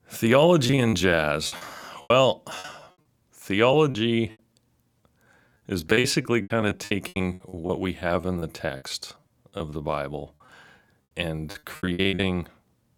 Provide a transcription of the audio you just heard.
Theology and jazz. Well, theology is basically kind of taking what we have in the text of the Bible and creating,